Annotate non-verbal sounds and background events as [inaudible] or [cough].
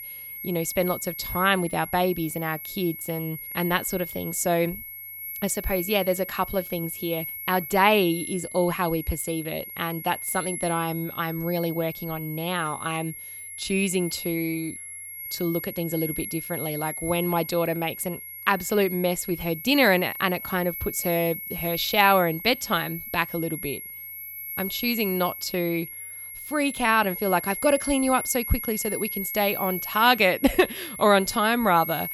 you know, spend lots of time with our babies and our kids and, and that sort of thing. So I suppose, yeah, there's a couple of things here. Our day is all how we perceive it. And that's something that I'm I'm really working on now. I'm choosing to to look at things a little bit differently like when my daughter makes an absolute mess with her dinner and, and it kind of puts her her shower and bedtime back a little bit I'm choosing not to freak out and feel like I've got to clean you up so quickly so that we can stay on target [laughs] or on time rather